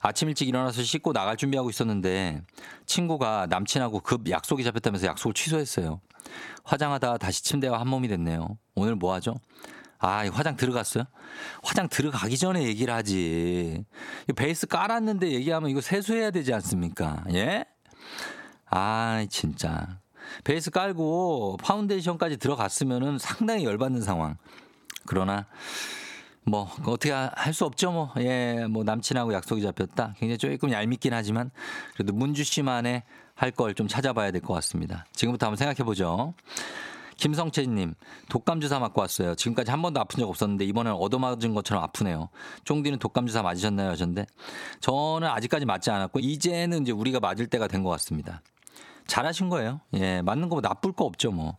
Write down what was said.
아침 일찍 일어나서 씻고 나갈 준비하고 있었는데 친구가 남친하고 급 약속이 잡혔다면서 약속을 취소했어요. 화장하다가 다시 침대가 한몸이 됐네요. 오늘 뭐 하죠? 아, 이거 화장 들어갔어요? 화장 들어가기 전에 얘기를 하지. 베이스 깔았는데 얘기하면 이거 세수해야 되지 않습니까? 예? 아이, 진짜. 베이스 깔고 파운데이션까지 들어갔으면 상당히 열받는 상황. 그러나, 뭐, 어떻게 할수 없죠, 뭐. 예, 뭐 남친하고 약속이 잡혔다. 굉장히 조금 얄밉긴 하지만. 그래도 문주 씨만의 할걸좀 찾아봐야 될것 같습니다. 지금부터 한번 생각해보죠. 김성채님 독감 주사 맞고 왔어요. 지금까지 한 번도 아픈 적 없었는데 이번엔 얻어맞은 것처럼 아프네요. 쫑디는 독감 주사 맞으셨나요? 하셨는데 저는 아직까지 맞지 않았고 이제는 이제 우리가 맞을 때가 된것 같습니다. 잘하신 거예요? 예 맞는 거뭐 나쁠 거 없죠. 뭐